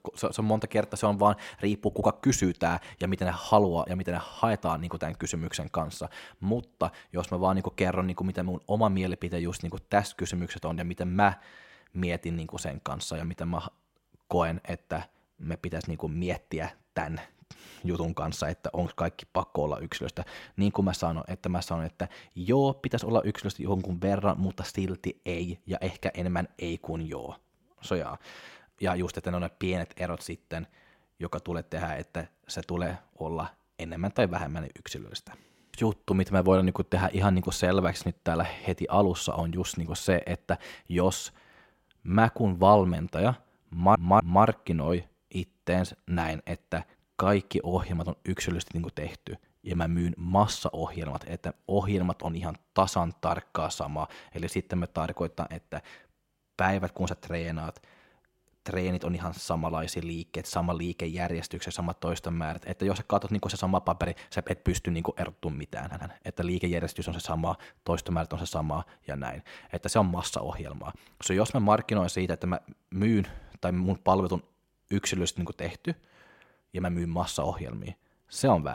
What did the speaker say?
se on, monta kertaa, se on vaan riippuu kuka kysyy tää ja miten ne haluaa ja miten ne haetaan niinku, tämän kysymyksen kanssa, mutta jos mä vaan niinku kerron niinku, mitä mun oma mielipite just niinku tässä kysymykset on ja miten mä mietin niinku, sen kanssa ja mitä mä koen, että me pitäisi niinku, miettiä tämän jutun kanssa, että onko kaikki pakko olla yksilöstä. Niin kuin mä sanoin, että mä sanoin, että joo, pitäisi olla yksilöstä jonkun verran, mutta silti ei, ja ehkä enemmän ei kuin joo. Sojaa. Ja just ne on ne pienet erot sitten, joka tulee tehdä, että se tulee olla enemmän tai vähemmän yksilöllistä. Juttu, mitä me voidaan tehdä ihan selväksi nyt täällä heti alussa, on just se, että jos mä kun valmentaja markkinoi itteensä näin, että kaikki ohjelmat on yksilöllisesti tehty ja mä myyn massaohjelmat, että ohjelmat on ihan tasan tarkkaa samaa. Eli sitten me tarkoitan, että päivät kun sä treenaat... Treenit on ihan samanlaisia liikkeet, sama sama toiston määrä, Että jos sä katsot niin se sama paperi, sä et pysty niin erottumaan mitään. Että liikejärjestys on se sama, toistomäärä, on se sama ja näin. Että se on massaohjelmaa. So, jos mä markkinoin siitä, että mä myyn tai mun palvelut on yksilöllisesti niin tehty ja mä myyn massaohjelmia, se on